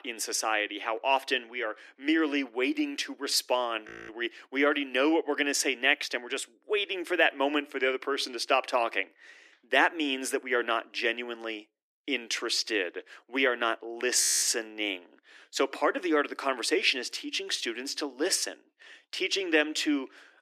in society how often we are merely waiting to respond we we already know what we're going to say next and we're just waiting for that moment for the other person to stop talking that means that we are not genuinely interested we are not listening so part of the art of the conversation is teaching students to listen teaching them to